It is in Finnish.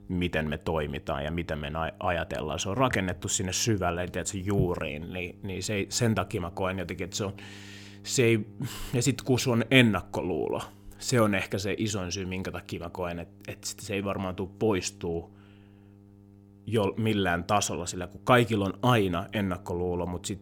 miten me toimitaan ja miten me na- ajatellaan. Se on rakennettu sinne syvälle, tiedä, se juuriin, niin, niin se ei, sen takia mä koen jotenkin, että se, on, se ei, ja sitten kun se on ennakkoluulo, se on ehkä se isoin syy, minkä takia mä koen, että, että sit se ei varmaan tule poistuu jo millään tasolla sillä, kun kaikilla on aina ennakkoluulo, mutta